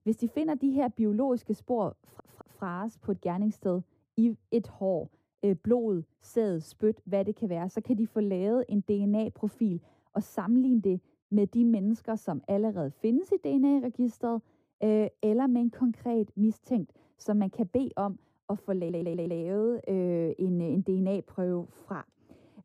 hvis de finder de her biologiske spor fra os på et gerningssted i et hår, blod, sæd, spyt, hvad det kan være, så kan de få lavet en DNA-profil og sammenligne det med de mennesker, som allerede findes i DNA-registeret, øh, eller med en konkret mistænkt, som man kan bede om at få lavet øh, en, en DNA-prøve fra.